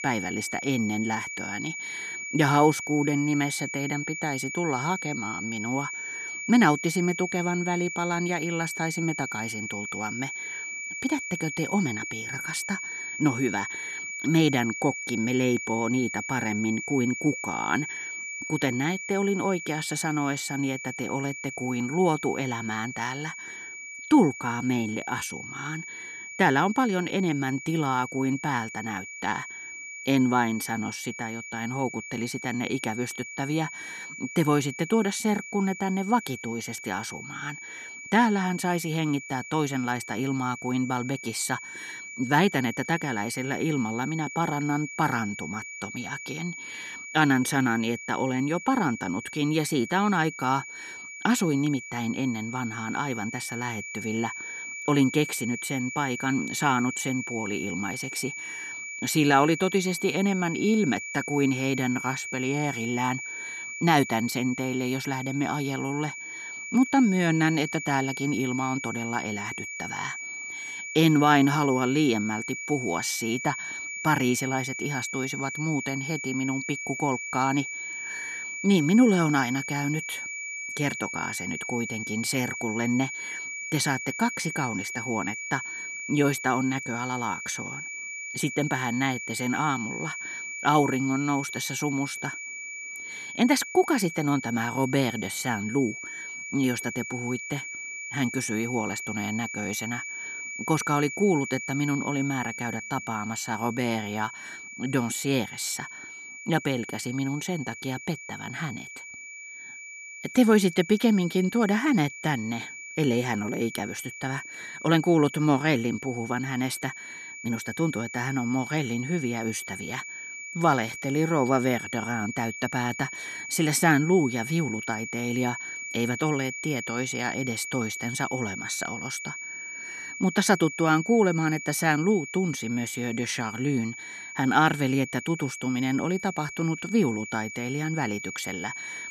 päivällistä ennen lähtöäni. Ja hauskuuden nimessä teidän pitäisi tulla hakemaan minua. Me nauttisimme tukevan välipalan ja illastaisimme takaisin tultuamme. Pidättekö te omenapiirakasta? No hyvä, meidän kokkimme leipoo niitä paremmin kuin kukaan. Kuten näette, olin oikeassa sanoessani, että te olette kuin luotu elämään täällä. Tulkaa meille asumaan. Täällä on paljon enemmän tilaa kuin päältä näyttää. En vain sano sitä, jotta en houkuttelisi tänne ikävystyttäviä. Te voisitte tuoda serkkunne tänne vakituisesti asumaan. Täällähän saisi hengittää toisenlaista ilmaa kuin Balbekissa. Väitän, että täkäläisellä ilmalla minä parannan parantumattomiakin. Annan sanani, että olen jo parantanutkin ja siitä on aikaa. Asuin nimittäin ennen vanhaan aivan tässä lähettyvillä. Olin keksinyt sen paikan, saanut sen puoli-ilmaiseksi. Sillä oli totisesti enemmän ilmettä kuin heidän raspeliä erillään. Näytän sen teille, jos lähdemme ajelulle, mutta myönnän, että täälläkin ilma on todella elähdyttävää. En vain halua liiemmälti puhua siitä. Pariisilaiset ihastuisivat muuten heti minun pikkukolkkaani. Niin minulle on aina käynyt. Kertokaa se nyt kuitenkin serkullenne. Te saatte kaksi kaunista huonetta, joista on näköala laaksoon. Sittenpä hän näette sen aamulla, auringon noustessa sumusta. Entäs kuka sitten on tämä Robert de saint Lou, josta te puhuitte? Hän kysyi huolestuneen näköisenä, koska oli kuullut, että minun oli määrä käydä tapaamassa Robertia Doncieressa ja pelkäsi minun sen takia pettävän hänet. Te voisitte pikemminkin tuoda hänet tänne, ellei hän ole ikävystyttävä. Olen kuullut Morellin puhuvan hänestä. Minusta tuntuu, että hän on Morellin hyviä ystäviä. Valehteli Rova Verderaan täyttä päätä, sillä sään luu ja viulutaiteilija eivät olleet tietoisia edes toistensa olemassaolosta. Mutta satuttuaan kuulemaan, että sään luu tunsi Monsieur de Charlyyn, hän arveli, että tutustuminen oli tapahtunut viulutaiteilijan välityksellä